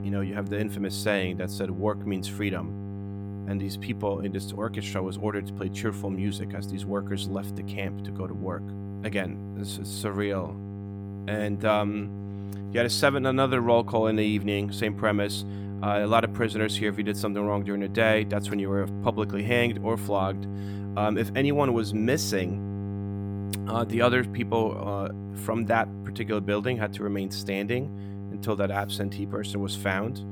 you know you have the infamous saying that said work means freedom and these people in this orchestra was ordered to play cheerful music as these workers left the camp to go to work again this is surreal and um, you had a seven another roll call in the evening same premise. Uh, a lot of prisoners here if you did something wrong during the day that's when you were publicly hanged or flogged um, if anyone was missing uh, the other people uh, from that particular building had to remain standing until that absentee person was found